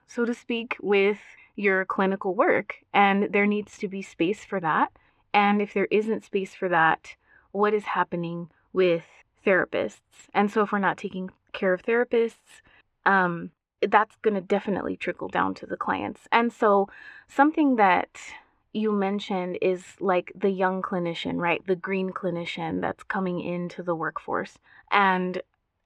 so to speak with your clinical work and there needs to be space for that and if there isn't space for that what is happening with therapists and so if we're not taking care of therapists um that's going to definitely trickle down to the clients and so something that you mentioned is like the young clinician right the green clinician that's coming into the workforce and